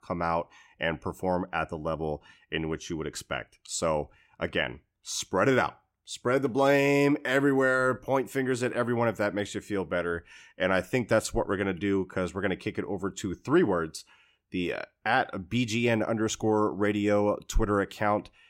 come out and perform at the level in which you would expect. So again, spread it out, spread the blame everywhere, point fingers at everyone if that makes you feel better. And I think that's what we're going to do because we're going to kick it over to three words. The at bgn underscore radio Twitter account.